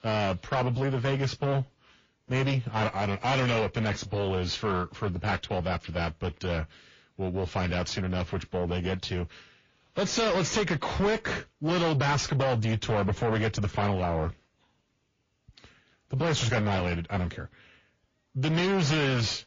uh, probably the Vegas Bowl maybe I don't, I don't i don't know what the next bowl is for for the Pac-12 after that but uh we'll we'll find out soon enough which bowl they get to let's uh let's take a quick little basketball detour before we get to the final hour the blazers got annihilated i don't care the news is